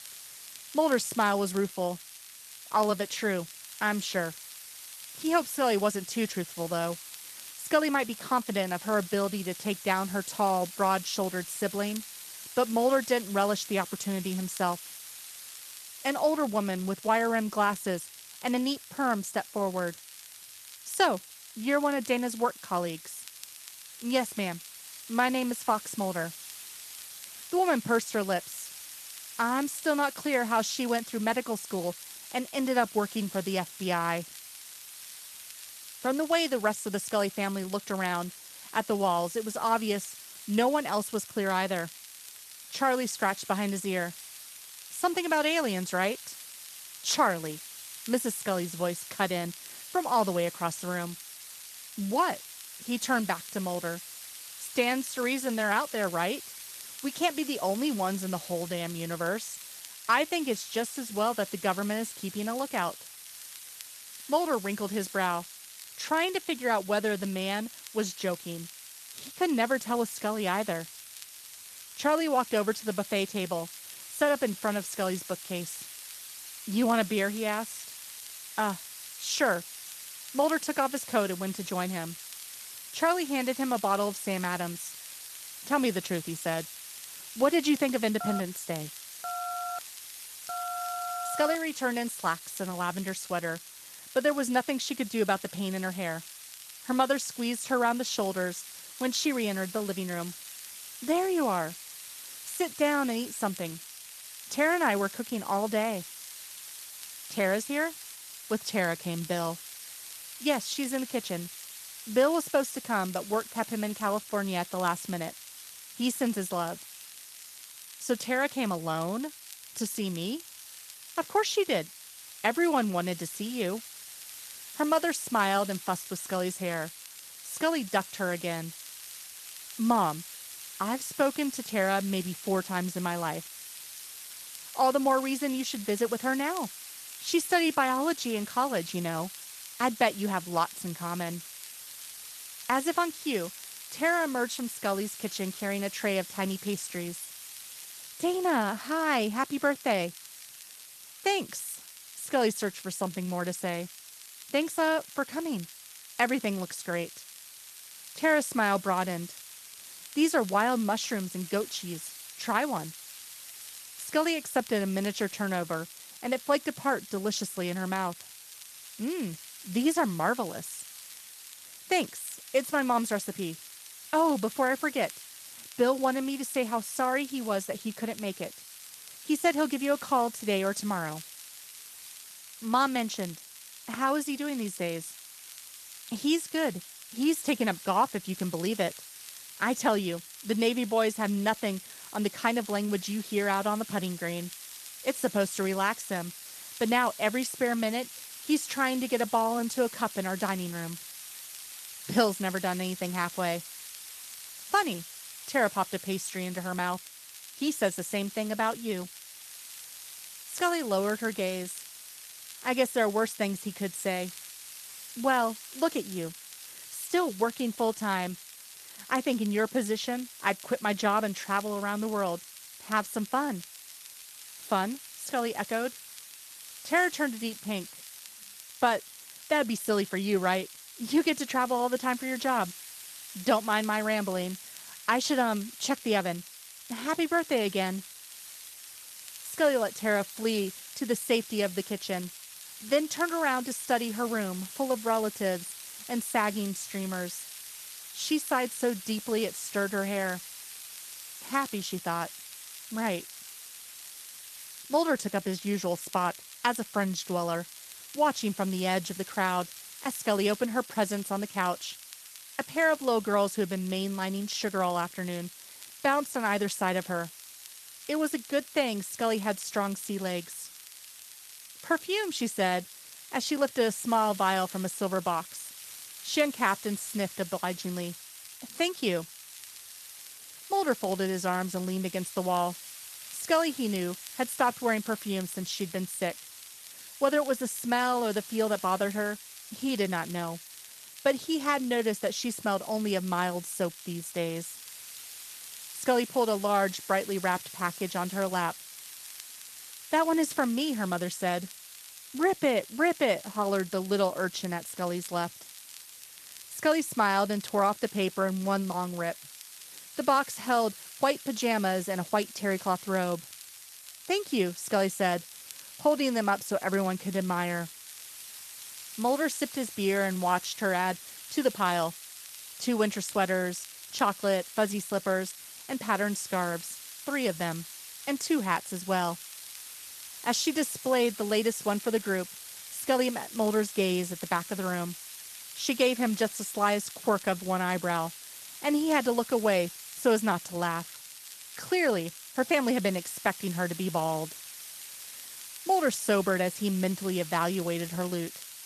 Mulder's smile was rueful. All of it true, I'm sure. He hoped Scully wasn't too truthful, though. Scully might be confident of her ability to take down her tall, broad shouldered sibling, but Mulder didn't relish the opportunity himself. An older woman with wire rimmed glasses. And a neat perm stepped forward. So, you're one of Dana's work colleagues? Yes, ma'am. My name is Fox Mulder. The woman pursed her lips. I'm still not clear how she went through medical school and ended up working for the FBI. From the way the rest of the Scully family looked around at the walls, it was obvious no one else was clear either. Charlie scratched behind his ear. Something about aliens, right? Charlie. Mrs. Scully's voice cut in from all the way across the room. What? He turned back to Mulder. Stands to reason they're out there, right? We can't be the only ones in the whole damn universe. I think it's just as well that the government is keeping a lookout. Mulder wrinkled his brow, trying to figure out whether the man was joking. He could never tell with Scully either. Charlie walked over to the buffet table set up in front of Scully's bookcase. You want a beer he asked. Uh, sure. Mulder took off his coat and went to join him. Charlie handed him a bottle of Sam Adams. Tell me the truth he said. What did you think of Independence Day? Scully returned in slacks and a lavender sweater, but there was nothing she could do about the pain in her hair. Her mother squeezed her round the shoulders when she reentered the living room. There you are. Sit down and eat something. Tara and I were cooking all day. Tara's here? With Tara came Bill. Yes, she's in the kitchen. Bill was supposed to come, but work kept him in California at the last minute. He sends his love. So Tara came alone? To see me? Of course she did. Everyone wanted to see you. Her mother smiled and fussed with Scully's hair. Scully ducked her again. Mom, I've spoken to Tara maybe four times in my life. All the more reason you should visit with her now. She studied biology in college, you know I'd bet you have lots in common, as if on cue. Tara emerged from Scully's kitchen, carrying a tray of tiny pastries. Dana, hi, happy birthday, thanks, Scully searched for something more to say. thanks uh for coming. Everything looks great. Tara's smile broadened. These are wild mushrooms and goat cheese. Try one. Scully accepted a miniature turnover. And it flaked apart deliciously in her mouth. Mmm, these are marvelous. Thanks. It's my mom's recipe. Oh, before I forget, Bill wanted me to say how sorry he was that he couldn't make it. He said he'll give you a call today or tomorrow. Mom mentioned, How is he doing these days? He's good. He's taking up golf, if you can believe it. I tell you, the Navy boys have nothing on the kind of language you hear out on the putting green. It's supposed to relax him, but now every spare minute he's trying to get a ball into a cup in our dining room. Bill's never done anything halfway. Funny, Tara popped a pastry into her mouth. He says the same thing about you. Scully lowered her gaze. I guess there are worse things he could say. Well, look at you, still working full time. I think in your position, I'd quit my job and travel around the world. Have some fun. Fun? Scully echoed. Tara turned a deep pink. But that'd be silly for you, right? You get to travel all the time for your job. Don't mind my rambling. I should, um, check the oven. Happy birthday again. Scully let Tara flee to the safety of the kitchen, then turned around to study her room full of relatives and sagging streamers. She sighed so deeply it stirred her hair. Happy, she thought. Right. Mulder took up his usual spot as a fringe dweller, watching from the edge of the crowd as Scully opened her presents on the couch. A pair of low girls who had been mainlining sugar all afternoon bounced on either side of her. It was a good thing Scully had strong sea legs. Perfume, she said, as she lifted a small vial from a silver box. She uncapped and sniffed obligingly. Thank you. Mulder folded his arms and leaned against the wall. Scully, he knew, had stopped wearing perfume since she'd been sick. Whether it was the smell or the feel that bothered her, he did not know. But he had noticed that she smelled only of mild soap these days. Scully pulled a large, brightly wrapped package onto her lap. That one is from me, her mother said. Rip it, rip it, hollered the little urchin at Scully's left. Scully smiled and tore off the paper in one long rip. The box held white pajamas and a white terrycloth robe. Thank you, Scully said, holding them up so everyone could admire. Mulder sipped his beer and watched her add to the pile two winter sweaters, chocolate, fuzzy slippers, and patterned scarves, three of them, and two hats as well. As she displayed the latest one for the group, Scully met Mulder's gaze at the back of the room. She gave him just the slightest quirk of one eyebrow, and he had to look away. So as not to laugh. Clearly, her family had been expecting her to be bald. Mulder sobered as he mentally evaluated her loot.